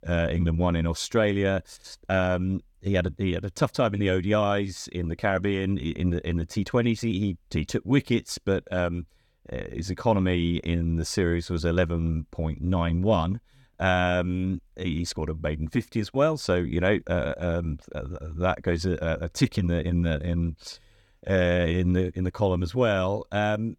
uh, england won in australia um he had, a, he had a tough time in the odis in the caribbean in the in the t20s he, he, he took wickets but um his economy in the series was 11.91. Um, he scored a maiden 50 as well. So, you know, uh, um, that goes a, a tick in the, in, the, in, uh, in, the, in the column as well. Um,